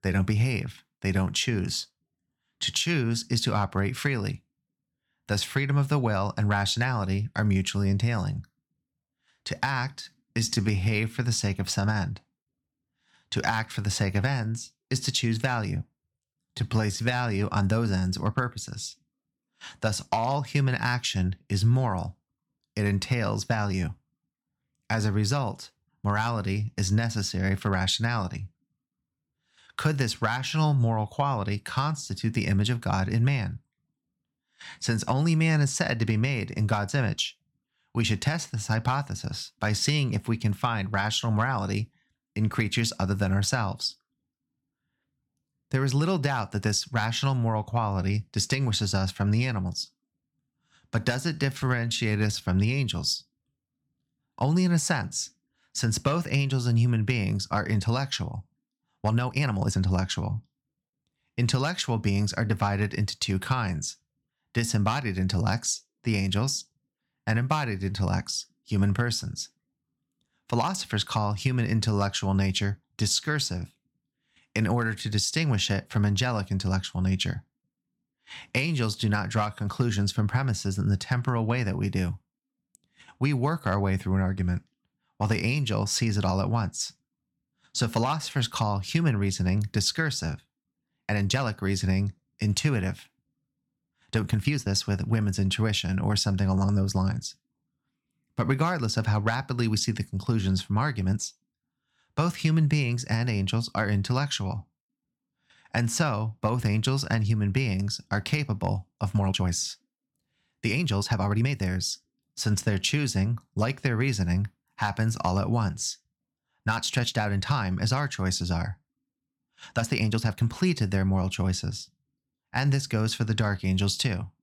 they don't behave, they don't choose. To choose is to operate freely. Thus, freedom of the will and rationality are mutually entailing. To act is to behave for the sake of some end. To act for the sake of ends is to choose value, to place value on those ends or purposes. Thus, all human action is moral, it entails value. As a result, morality is necessary for rationality. Could this rational moral quality constitute the image of God in man? Since only man is said to be made in God's image, we should test this hypothesis by seeing if we can find rational morality in creatures other than ourselves. There is little doubt that this rational moral quality distinguishes us from the animals. But does it differentiate us from the angels? Only in a sense, since both angels and human beings are intellectual, while no animal is intellectual. Intellectual beings are divided into two kinds. Disembodied intellects, the angels, and embodied intellects, human persons. Philosophers call human intellectual nature discursive in order to distinguish it from angelic intellectual nature. Angels do not draw conclusions from premises in the temporal way that we do. We work our way through an argument while the angel sees it all at once. So philosophers call human reasoning discursive and angelic reasoning intuitive. Don't confuse this with women's intuition or something along those lines. But regardless of how rapidly we see the conclusions from arguments, both human beings and angels are intellectual. And so, both angels and human beings are capable of moral choice. The angels have already made theirs, since their choosing, like their reasoning, happens all at once, not stretched out in time as our choices are. Thus, the angels have completed their moral choices. And this goes for the dark angels too,